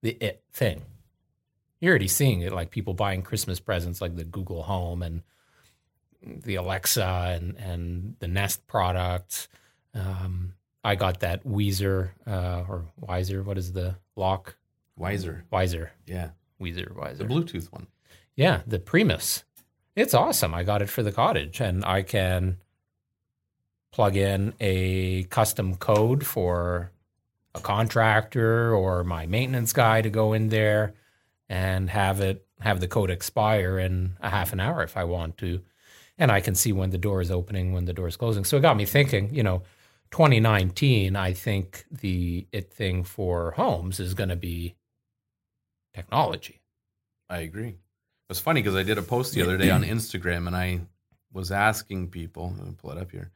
the it thing. You're already seeing it, like people buying Christmas presents, like the Google Home and the Alexa and and the Nest products. um, I got that Weezer uh, or Wiser. What is the lock? Wiser, Wiser. Yeah, Weezer, Wiser. The Bluetooth one. Yeah, the Primus. It's awesome. I got it for the cottage, and I can plug in a custom code for a contractor or my maintenance guy to go in there and have it have the code expire in a half an hour if I want to, and I can see when the door is opening, when the door is closing. So it got me thinking, you know. 2019, I think the it thing for homes is going to be technology. I agree. It was funny because I did a post the other day on Instagram, and I was asking people let me pull it up here